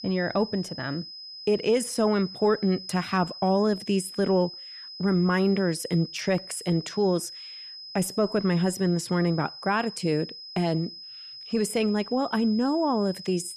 and you're open to them, it is so important to have all of these little reminders and tricks and tools. I spoke with my husband this morning about gratitude and he was saying like, well, I know all of these